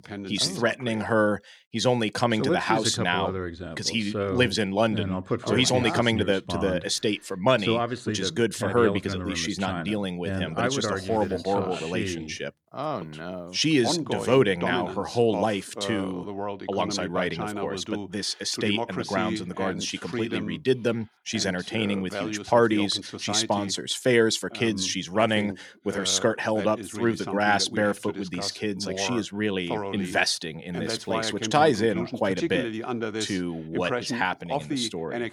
He's oh. threatening her. He's only coming to the house now because he lives in London oh so he's only God. coming to the to the estate for money which is good for her because at least she's not dealing with him but it's just a horrible horrible God. relationship oh no she is devoting now her whole life to alongside writing of course but this estate and the grounds and the gardens she completely redid them she's entertaining with huge parties she sponsors fairs for kids she's running with her skirt held up through the grass barefoot with these kids like she is really investing in this place which ties oh, in God. quite a bit to what is happening in the story?